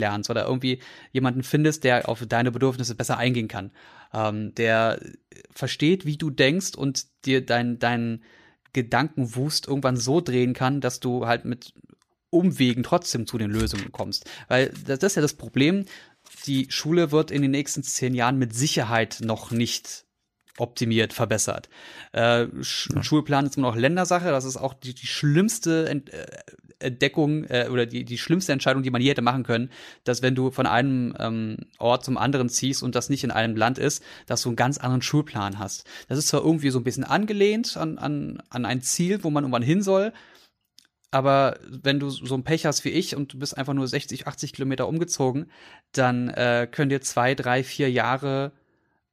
oder irgendwie jemanden findest, der auf deine Bedürfnisse besser eingehen kann, ähm, der versteht, wie du denkst und dir deinen dein Gedankenwust irgendwann so drehen kann, dass du halt mit Umwegen trotzdem zu den Lösungen kommst. Weil, das, das ist ja das Problem. Die Schule wird in den nächsten zehn Jahren mit Sicherheit noch nicht optimiert, verbessert. Äh, Sch- ja. Schulplan ist immer noch Ländersache. Das ist auch die, die schlimmste Ent- Entdeckung äh, oder die, die schlimmste Entscheidung, die man je hätte machen können, dass wenn du von einem ähm, Ort zum anderen ziehst und das nicht in einem Land ist, dass du einen ganz anderen Schulplan hast. Das ist zwar irgendwie so ein bisschen angelehnt an, an, an ein Ziel, wo man irgendwann hin soll, aber wenn du so ein Pech hast wie ich und du bist einfach nur 60, 80 Kilometer umgezogen, dann äh, können dir zwei, drei, vier Jahre